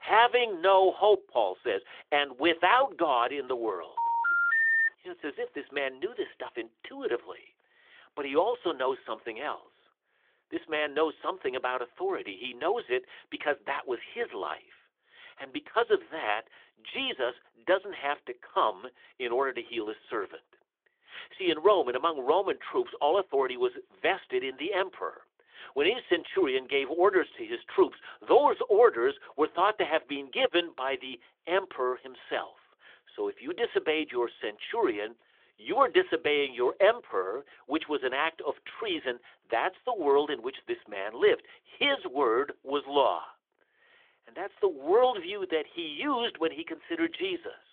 having no hope, Paul says, and without God in the world. You know, it's as if this man knew this stuff intuitively, but he also knows something else. This man knows something about authority, he knows it because that was his life. And because of that, Jesus doesn't have to come in order to heal his servant. See, in Rome and among Roman troops, all authority was vested in the emperor. When any centurion gave orders to his troops, those orders were thought to have been given by the emperor himself. So if you disobeyed your centurion, you were disobeying your emperor, which was an act of treason. That's the world in which this man lived. His word was law. And that's the worldview that he used when he considered Jesus.